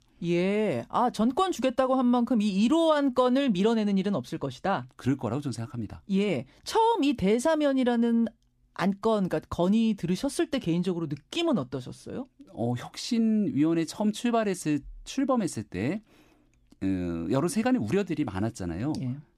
예, 아 전권 주겠다고 한 만큼 이이호안 건을 밀어내는 일은 없을 것이다. 그럴 거라고 저는 생각합니다. 예, 처음 이 대사면이라는 안건, 그니까건의 들으셨을 때 개인적으로 느낌은 어떠셨어요? 어, 혁신위원회 처음 출발했을 출범했을 때. 여러 세간의 우려들이 많았잖아요.